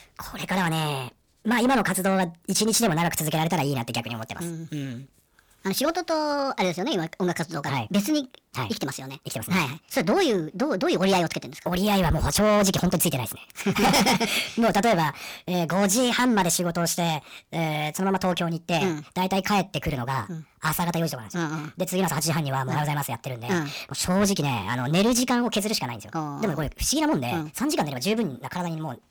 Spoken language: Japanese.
動らできて今の活動よ。1日でも長仕事とあれですよね今音楽活動から、はい、別に生きてますよね、はい、生きてますねはいそれはどう,いうど,うどういう折り合いをつけてるんですか折り合いはもう正直本当についてないですねもう例えば、えー、5時半まで仕事をして、えー、そのまま東京に行ってだいたい帰ってくるのが、うん朝方4時とかなんですよ、うんうん、で次の朝8時半には「おはようございます」うん、やってるんで、うん、もう正直ねあの寝る時間を削るしかないんですよでもこれ不思議なもんで、うん、3時間寝れば十分な体にもう